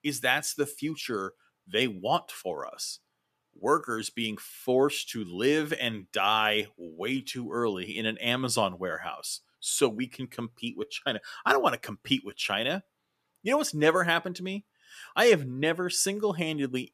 is that's the future they want for us workers being forced to live and die way too early in an amazon warehouse so we can compete with china i don't want to compete with china you know what's never happened to me i have never single-handedly